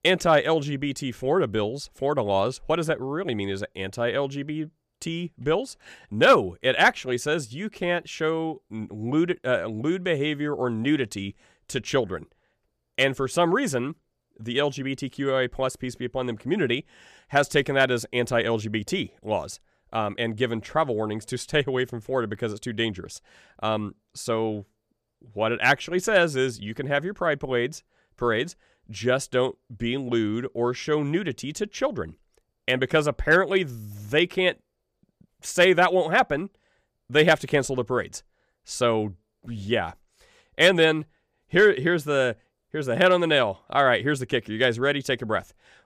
anti LGBT Florida bills, Florida laws, what does that really mean? Is it anti LGBT bills? No, it actually says you can't show lewd, uh, lewd behavior or nudity to children. And for some reason, the LGBTQIA, peace be upon them, community has taken that as anti LGBT laws um, and given travel warnings to stay away from Florida because it's too dangerous. Um, so. What it actually says is you can have your pride parades parades just don't be lewd or show nudity to children. And because apparently they can't say that won't happen, they have to cancel the parades. So, yeah. And then here, here's the here's the head on the nail. All right, here's the kicker. you guys ready? take a breath.